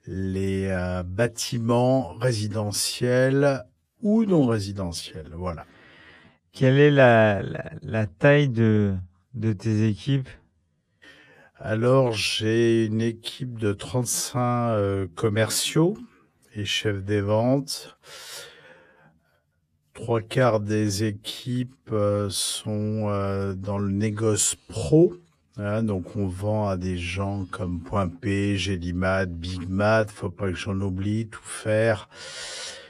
les euh, bâtiments résidentiels ou non résidentiels. voilà Quelle est la, la, la taille de, de tes équipes Alors, j'ai une équipe de 35 euh, commerciaux et chefs des ventes. Trois quarts des équipes euh, sont euh, dans le négoce pro. Donc on vend à des gens comme Point P, Gélimat, Bigmat, il ne faut pas que j'en oublie, tout faire, et,